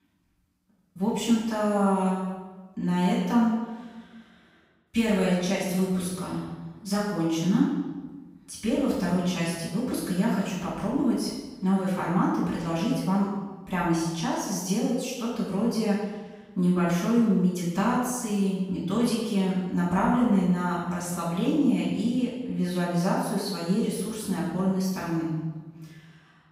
В общем-то, на этом первая часть выпуска закончена. Теперь во второй части выпуска я хочу попробовать новый формат и предложить вам прямо сейчас сделать что-то вроде небольшой медитации, методики, направленной на расслабление и визуализацию своей ресурсной опорной стороны.